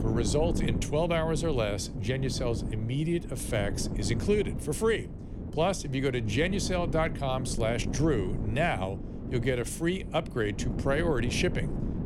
results in 12 hours or less, Genucell's immediate effects is included for free. Plus, if you go to Genucell.com/drew now, you'll get a free upgrade to priority shipping.